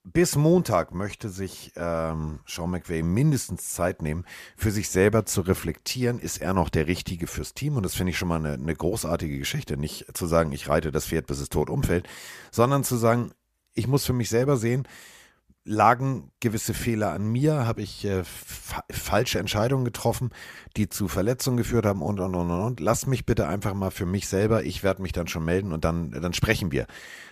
bis Montag möchte sich ähm, Sean McVay mindestens Zeit nehmen, für sich selber zu reflektieren, ist er noch der Richtige fürs Team und das finde ich schon mal eine, eine großartige Geschichte, nicht zu sagen, ich reite das Pferd, bis es tot umfällt, sondern zu sagen, ich muss für mich selber sehen, lagen gewisse Fehler an mir, habe ich äh, fa- falsche Entscheidungen getroffen, die zu Verletzungen geführt haben und, und, und, und, und, lass mich bitte einfach mal für mich selber, ich werde mich dann schon melden und dann, dann sprechen wir,